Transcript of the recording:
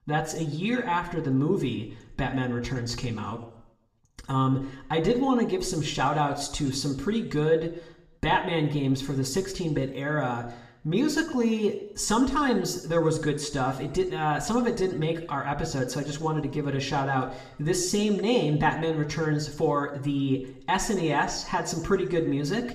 That's a year after the movie Batman Returns came out. Um, I did want to give some shout outs to some pretty good Batman games for the 16 bit era. Musically, Sometimes there was good stuff. It did. Uh, some of it didn't make our episode, so I just wanted to give it a shout out. This same name, Batman Returns, for the SNES had some pretty good music